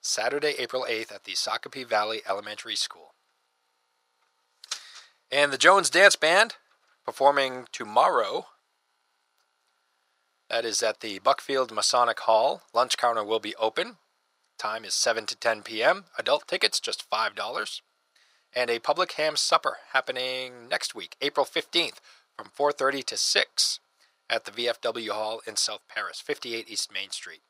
saturday april 8th at the sacope valley elementary school and the jones dance band performing tomorrow that is at the Buckfield Masonic Hall lunch counter will be open time is 7 to 10 p.m. adult tickets just $5 and a public ham supper happening next week April 15th from 4:30 to 6 at the VFW Hall in South Paris 58 East Main Street